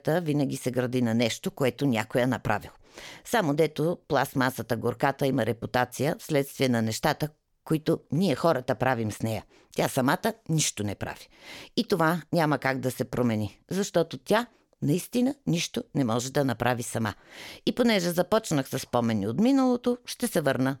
винаги се гради на нещо, което някой е направил. Само дето пластмасата горката има репутация вследствие на нещата, които ние хората правим с нея. Тя самата нищо не прави. И това няма как да се промени, защото тя наистина нищо не може да направи сама. И понеже започнах с спомени от миналото, ще се върна